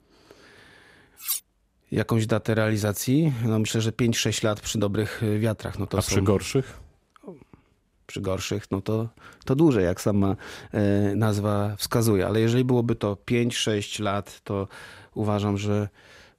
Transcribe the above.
Jakąś datę realizacji? No myślę, że 5-6 lat przy dobrych wiatrach. No to A są... przy gorszych? Przy gorszych, no to, to dłużej, jak sama nazwa wskazuje. Ale jeżeli byłoby to 5-6 lat, to uważam, że.